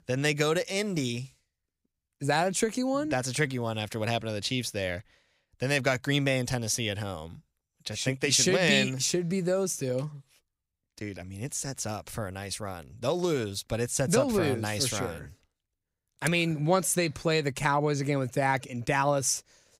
Then they go to Indy. Is that a tricky one? That's a tricky one after what happened to the Chiefs there. Then they've got Green Bay and Tennessee at home, which I should, think they should, should win. Be, should be those two, dude. I mean, it sets up for a nice run. They'll lose, but it sets They'll up for a nice for sure. run. I mean, once they play the Cowboys again with Dak in Dallas.